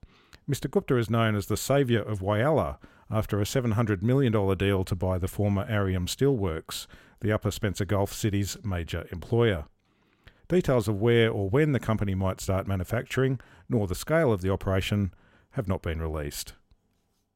Mr. Gupta is known as the saviour of Wayala after a $700 million deal to buy the former Arium Steelworks, the Upper Spencer Gulf City's major employer. Details of where or when the company might start manufacturing, nor the scale of the operation, have not been released.